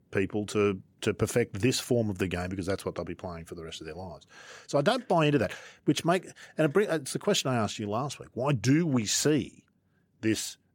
people to, to perfect this form of the game because that's what they'll be playing for the rest of their lives. So I don't buy into that. Which make and it bring, it's the question I asked you last week. Why do we see this?